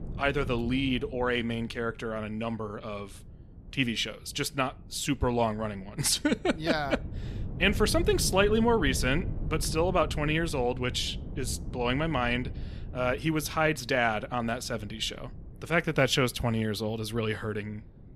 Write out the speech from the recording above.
Either the lead or a main character on a number of TV shows, just not super long running ones. yeah. And for something slightly more recent, but still about 20 years old, which is blowing my mind, uh, he was Hyde's dad on that 70s show. The fact that that show is 20 years old is really hurting